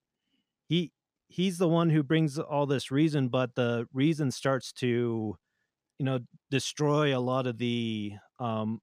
he he's the one who brings all this reason, but the reason starts to you know destroy a lot of the um,